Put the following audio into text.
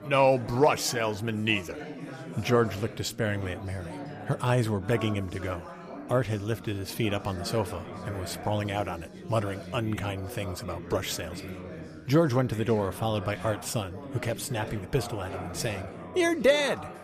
no brush salesman neither. George looked despairingly at Mary. Her eyes were begging him to go. Art had lifted his feet up on the sofa and was sprawling out on it, muttering unkind things about brush salesmen. George went to the door, followed by Art's son, who kept snapping the pistol at him and saying, You're dead.